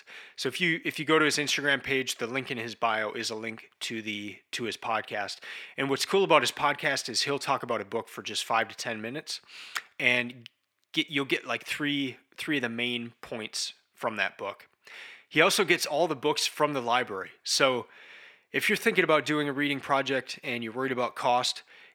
So if you if you go to his Instagram page, the link in his bio is a link to the to his podcast. And what's cool about his podcast is he'll talk about a book for just five to ten minutes, and get, you'll get like three three of the main points from that book. He also gets all the books from the library. So if you're thinking about doing a reading project and you're worried about cost,